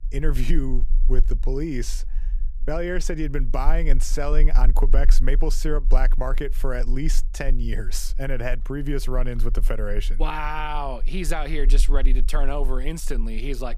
Interview with the police, Valier said he had been buying and selling on Quebec's maple syrup black market for at least ten years, and had had previous run-ins with the federation. Wow, he's out here just ready to turn over instantly. He's